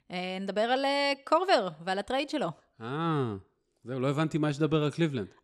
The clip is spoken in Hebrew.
נדבר על uh, קורבר ועל הטרייד שלו. אה, זהו, לא הבנתי מה יש לדבר על קליבלנד.